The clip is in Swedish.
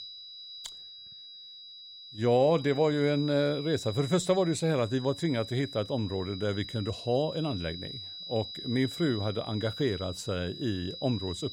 Ja, det var ju en resa. För det första var det ju så här att vi var tvingade att hitta ett område där vi kunde ha en anläggning. Och Min fru hade engagerat sig i områdets